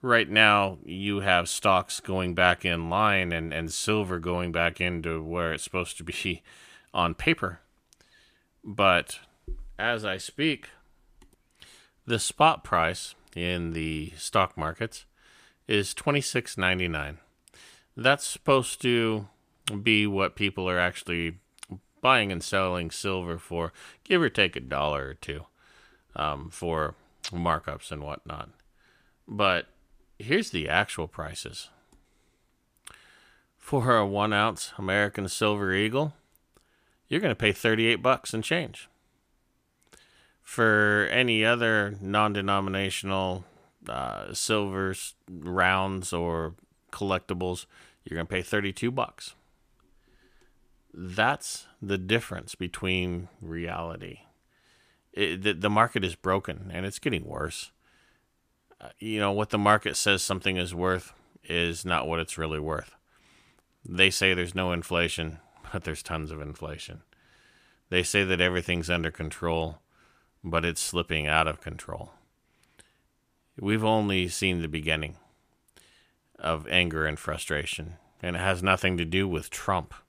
Right now, you have stocks going back in line and, and silver going back into where it's supposed to be on paper. But as I speak, the spot price in the stock markets is $26.99. That's supposed to be what people are actually buying and selling silver for give or take a dollar or two um, for markups and whatnot but here's the actual prices for a one ounce American silver eagle you're going to pay 38 bucks and change for any other non-denominational uh, silver rounds or collectibles you're going to pay 32 bucks. That's the difference between reality. It, the, the market is broken and it's getting worse. Uh, you know, what the market says something is worth is not what it's really worth. They say there's no inflation, but there's tons of inflation. They say that everything's under control, but it's slipping out of control. We've only seen the beginning of anger and frustration, and it has nothing to do with Trump.